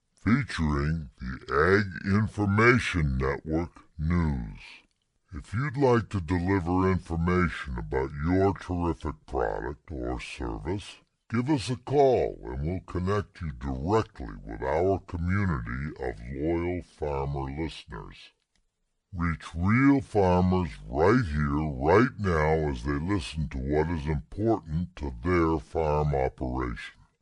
featuring the Ag Information Network news. If you'd like to deliver information about your terrific product or service, give us a call and we'll connect you directly with our community of loyal farmer listeners reach real farmers right here right now as they listen to what is important to their farm operation